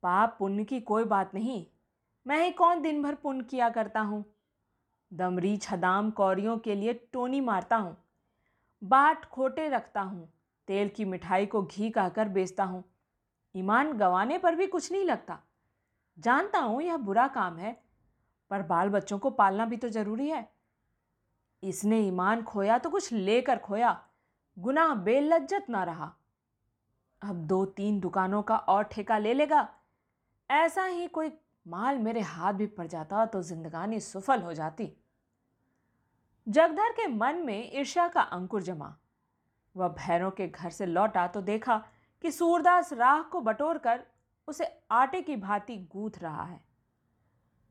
पाप पुण्य की कोई बात नहीं मैं ही कौन दिन भर पुण्य किया करता हूँ दमरी छदाम कोरियो के लिए टोनी मारता हूँ बाट खोटे रखता हूँ तेल की मिठाई को घी कहकर बेचता हूँ ईमान गवाने पर भी कुछ नहीं लगता जानता हूँ यह बुरा काम है पर बाल बच्चों को पालना भी तो ज़रूरी है इसने ईमान खोया तो कुछ लेकर खोया गुनाह बेलज्जत ना रहा अब दो तीन दुकानों का और ठेका ले लेगा ऐसा ही कोई माल मेरे हाथ भी पड़ जाता तो ज़िंदगानी सफल हो जाती जगधर के मन में ईर्ष्या का अंकुर जमा वह भैरों के घर से लौटा तो देखा कि सूरदास राह को बटोर कर उसे आटे की भांति गूथ रहा है